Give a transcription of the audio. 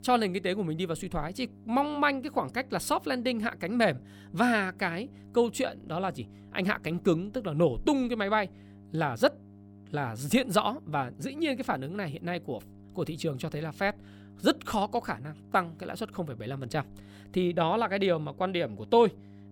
cho nền kinh tế của mình đi vào suy thoái chỉ mong manh cái khoảng cách là soft landing hạ cánh mềm và cái câu chuyện đó là gì anh hạ cánh cứng tức là nổ tung cái máy bay là rất là diện rõ và dĩ nhiên cái phản ứng này hiện nay của của thị trường cho thấy là fed rất khó có khả năng tăng cái lãi suất 0,75% thì đó là cái điều mà quan điểm của tôi